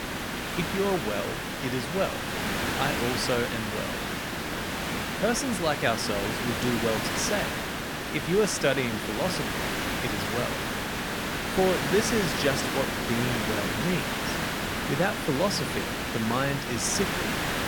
If you are well, it is well. I also am well. Persons like ourselves would do well to say, If you are studying philosophy, it is well. For this is just what being well means. Without philosophy, the mind is sickly,